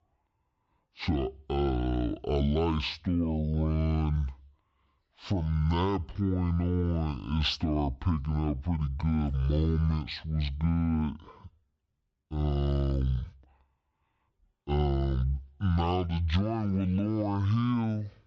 So uh, I like Store Run. From that point on, it started picking up pretty good. Moments was good. Um um, now the joint with Lauren Hill